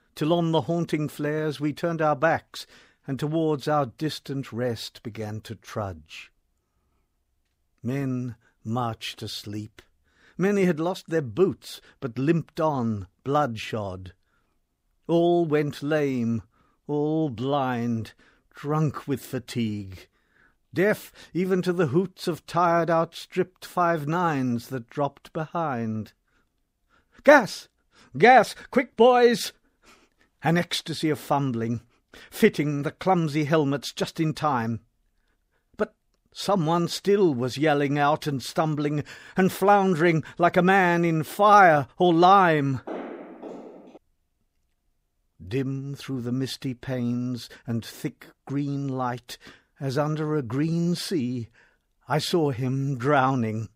Till on the haunting flares we turned our backs, and towards our distant rest began to trudge. Men marched to sleep. Many had lost their boots, but limped on, bloodshod. All went lame, all blind, drunk with fatigue, deaf even to the hoots of tired outstripped five nines that dropped behind. Gas! Gas, quick boys! An ecstasy of fumbling, fitting the clumsy helmets just in time. But someone still was yelling out and stumbling, and floundering like a man in fire or lime. Dim through the misty panes and thick green light, as under a green sea, I saw him drowning.